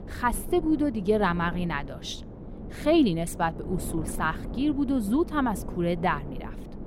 خسته بود و دیگه رمقی نداشت. خیلی نسبت به اصول سختگیر بود و زود هم از کوره در می رفت.